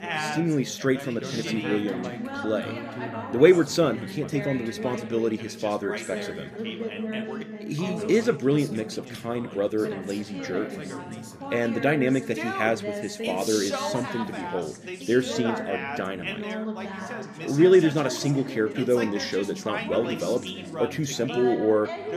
seemingly straight from a Tennessee Williams play. The wayward son who can't take on the responsibility his father expects of him. He is a brilliant mix of kind brother and lazy jerk, and the dynamic that he has with his father is something to behold. Their scenes are dynamite. Really, there's not a single character, though, in this show that's not well developed, or too simple, or